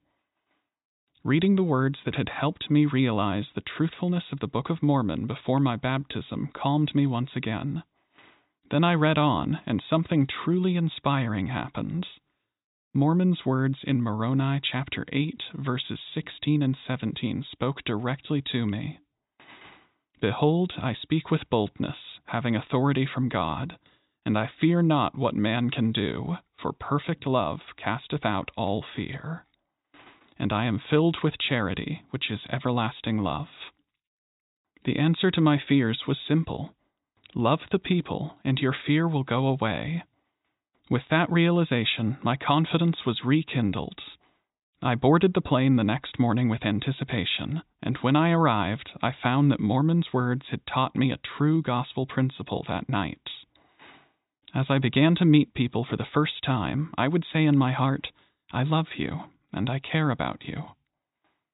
Reading the words that had helped me realize the truthfulness of the Book of Mormon before my baptism calmed me once again Then I read on and something truly inspiring happened Mormon's words in Moroni chapter 8, verses 16 and 17 spoke directly to me. Behold, I speak with boldness, having authority from God, and I fear not what man can do, for perfect love casteth out all fear. And I am filled with charity, which is everlasting love. The answer to my fears was simple love the people, and your fear will go away. With that realization, my confidence was rekindled. I boarded the plane the next morning with anticipation, and when I arrived, I found that Mormon's words had taught me a true gospel principle that night. As I began to meet people for the first time, I would say in my heart, I love you and I care about you.